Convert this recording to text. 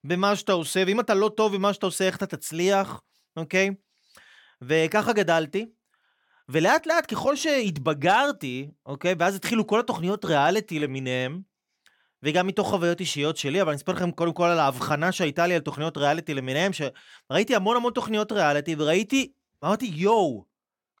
במה שאתה עושה, ואם אתה לא טוב במה שאתה עושה איך אתה תצליח, אוקיי? וככה גדלתי, ולאט לאט ככל שהתבגרתי, אוקיי, ואז התחילו כל התוכניות ריאליטי למיניהם, וגם מתוך חוויות אישיות שלי, אבל אני אספר לכם קודם כל על ההבחנה שהייתה לי על תוכניות ריאליטי למיניהם, שראיתי המון המון תוכניות ריאליטי וראיתי, אמרתי יואו,